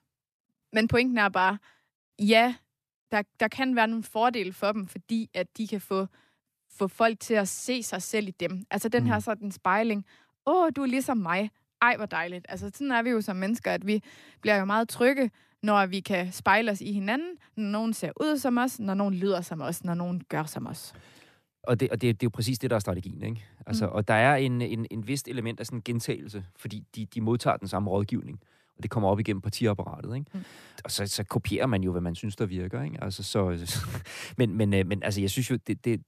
Men pointen er bare, ja, der, der, kan være nogle fordele for dem, fordi at de kan få, få folk til at se sig selv i dem. Altså den her mm. sådan spejling. Åh, du er ligesom mig. Ej, hvor dejligt. Altså sådan er vi jo som mennesker, at vi bliver jo meget trygge, når vi kan spejle os i hinanden, når nogen ser ud som os, når nogen lyder som os, når nogen gør som os og, det, og det, det er jo præcis det der er strategien, ikke? altså mm. og der er en, en, en vist element af sådan gentagelse, fordi de, de modtager den samme rådgivning og det kommer op igennem partioperatet, mm. og så, så kopierer man jo hvad man synes der virker, ikke? altså så, så men, men men altså jeg synes jo det, det,